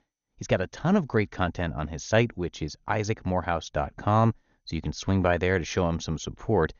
He's got a ton of great content on his site, which is isaacmorehouse.com. So you can swing by there to show him some support.